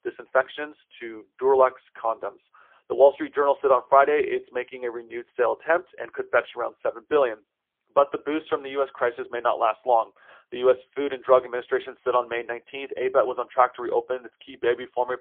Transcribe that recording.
disinfections to Duralex condoms. The Wall Street Journal said on Friday it's making a renewed sale attempt and could fetch around seven billion. But the boost from the U.S. crisis may not last long. The U.S. Food and Drug Administration said on May 19th, ABET was on track to reopen its key baby formula